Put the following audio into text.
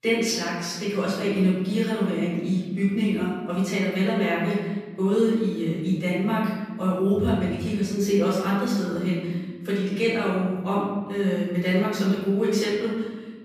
den slags. Det kan også være energirenovering i bygninger, og vi taler vel at mærke både i, i Danmark og Europa, men vi kigger sådan set også andre steder hen, fordi det gælder jo om, øh, med Danmark som det gode eksempel,